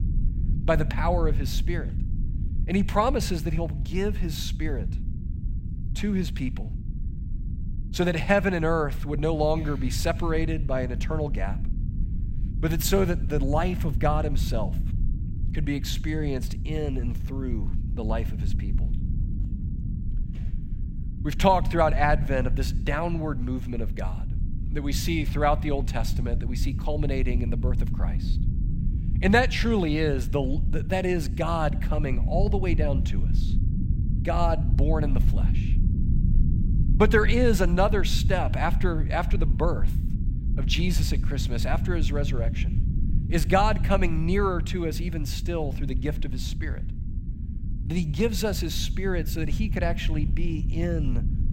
by the power of his spirit. And he promises that he'll give his spirit to his people so that heaven and earth would no longer be separated by an eternal gap but it's so that the life of God himself could be experienced in and through the life of his people. We've talked throughout advent of this downward movement of God that we see throughout the Old Testament that we see culminating in the birth of Christ. And that truly is the, that is God coming all the way down to us, God born in the flesh. But there is another step after, after the birth of Jesus at Christmas, after his resurrection, is God coming nearer to us even still through the gift of His spirit? That he gives us his spirit so that he could actually be in